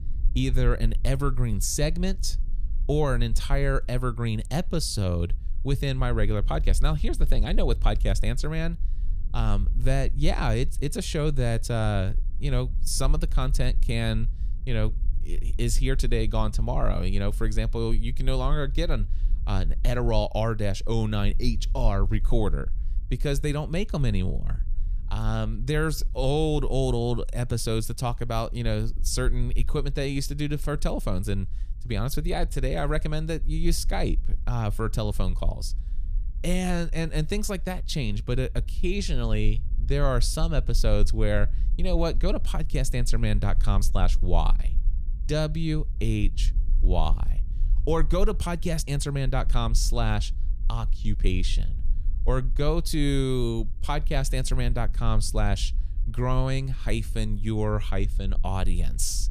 either an evergreen segment or an entire evergreen episode. Within my regular podcast. Now, here's the thing I know with Podcast Answer Man um, that, yeah, it's it's a show that, uh, you know, some of the content can, you know, is here today, gone tomorrow. You know, for example, you can no longer get an Eterol R 09 HR recorder because they don't make them anymore. Um, there's old, old, old episodes that talk about you know certain equipment that you used to do to, for telephones, and to be honest with you, I, today I recommend that you use Skype uh, for telephone calls, and, and and things like that change. But occasionally there are some episodes where you know what? Go to podcastanswerman.com/why, w-h-y, or go to podcastanswerman.com/occupation or go to podcastanswerman.com slash growing hyphen your hyphen audience